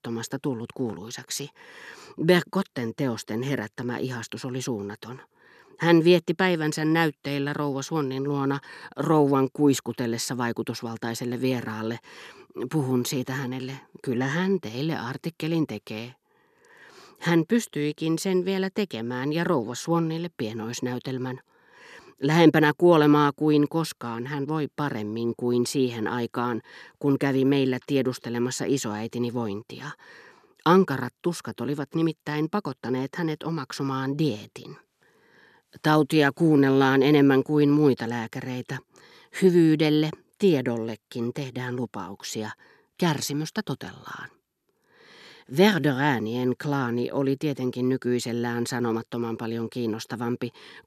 tullut kuuluisaksi. Bergotten teosten herättämä ihastus oli suunnaton. Hän vietti päivänsä näytteillä rouvasuonnin luona rouvan kuiskutellessa vaikutusvaltaiselle vieraalle. Puhun siitä hänelle. Kyllähän teille artikkelin tekee. Hän pystyikin sen vielä tekemään ja rouvasuonnille pienoisnäytelmän. Lähempänä kuolemaa kuin koskaan hän voi paremmin kuin siihen aikaan, kun kävi meillä tiedustelemassa isoäitini vointia. Ankarat tuskat olivat nimittäin pakottaneet hänet omaksumaan dietin. Tautia kuunnellaan enemmän kuin muita lääkäreitä. Hyvyydelle, tiedollekin tehdään lupauksia. Kärsimystä totellaan. Verderäänien klaani oli tietenkin nykyisellään sanomattoman paljon kiinnostavampi